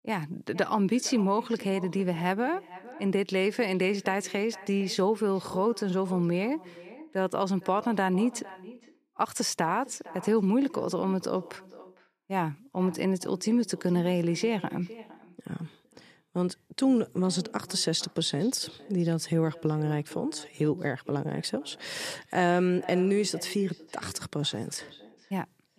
ja, de, de ambitiemogelijkheden die we hebben in dit leven, in deze tijdgeest, die zoveel groot en zoveel meer, dat als een partner daar niet achter staat, het heel moeilijk wordt om het, op, ja, om het in het ultieme te kunnen realiseren. Ja. Want toen was het 68% die dat heel erg belangrijk vond. Heel erg belangrijk zelfs. Um, en nu is dat 84%. Ja.